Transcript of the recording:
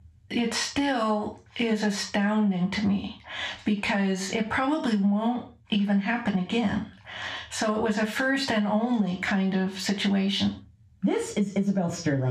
It still is astounding to me because it probably won't even happen again. So it was a first and only kind of situation. This is Isabel